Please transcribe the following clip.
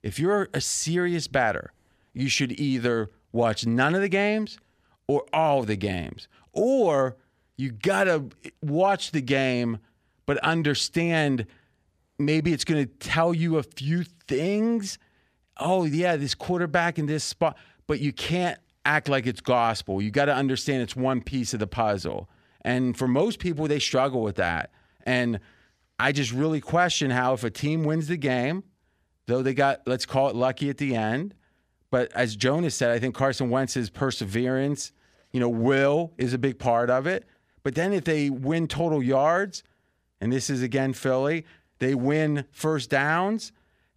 if you're a serious batter, you should either watch none of the games or all of the games. Or you gotta watch the game, but understand maybe it's gonna tell you a few things. Oh, yeah, this quarterback in this spot, but you can't act like it's gospel. You gotta understand it's one piece of the puzzle. And for most people, they struggle with that. And I just really question how, if a team wins the game, though they got, let's call it lucky at the end, but as Jonas said, I think Carson Wentz's perseverance, you know, will is a big part of it. But then if they win total yards, and this is again Philly, they win first downs,